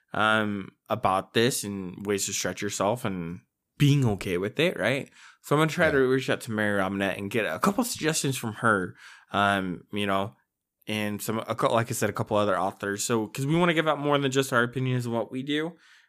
um, about this and ways to stretch yourself and being okay with it. Right. So I'm going to try yeah. to reach out to Mary Robinette and get a couple suggestions from her. Um, you know, and some, like I said, a couple other authors. So, cause we want to give out more than just our opinions of what we do. Um,